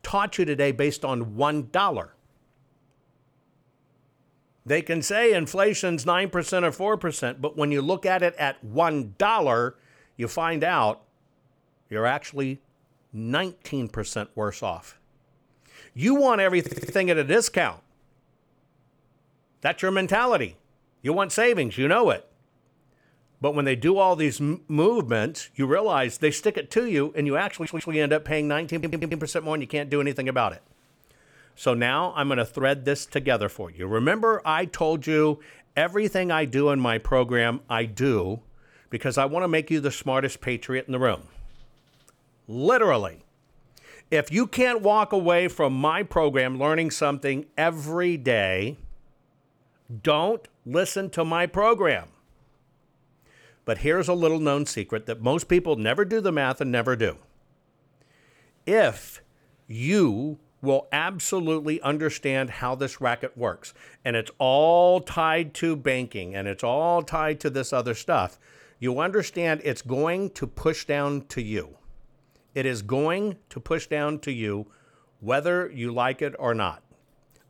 taught you today based on $1. They can say inflation's 9% or 4%, but when you look at it at $1, you find out you're actually 19% worse off. You want everything at a discount. That's your mentality. You want savings, you know it. But when they do all these m- movements, you realize they stick it to you, and you actually end up paying 19% more, and you can't do anything about it. So now I'm going to thread this together for you. Remember, I told you everything I do in my program, I do because I want to make you the smartest patriot in the room. Literally. If you can't walk away from my program learning something every day, don't listen to my program. But here's a little known secret that most people never do the math and never do. If you Will absolutely understand how this racket works. And it's all tied to banking and it's all tied to this other stuff. You understand it's going to push down to you. It is going to push down to you whether you like it or not.